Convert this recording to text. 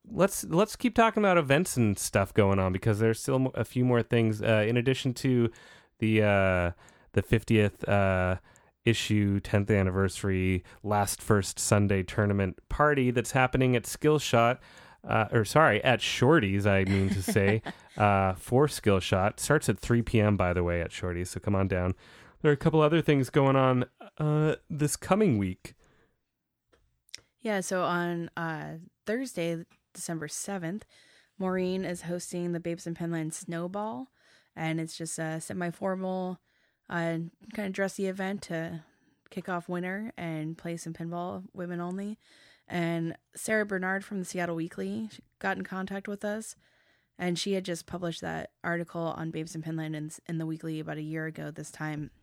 let's keep talking about events and stuff going on because there's still a few more things uh, in addition to. The, uh, the 50th uh, issue, 10th anniversary, last first Sunday tournament party that's happening at Skillshot, uh, or sorry, at Shorty's, I mean to say, uh, for Skillshot. Starts at 3 p.m., by the way, at Shorty's, so come on down. There are a couple other things going on uh, this coming week. Yeah, so on uh, Thursday, December 7th, Maureen is hosting the Babes and Penland Snowball. And it's just a semi-formal uh, kind of dressy event to kick off winter and play some pinball, women only. And Sarah Bernard from the Seattle Weekly got in contact with us. And she had just published that article on Babes and Pinland in Penland in the Weekly about a year ago this time.